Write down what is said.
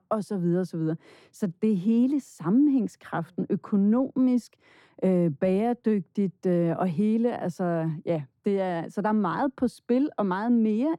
og så videre, så Så det hele sammenhængskraften, økonomisk, øh, bæredygtigt øh, og hele, altså ja, det er, så der er meget på spil, og meget mere,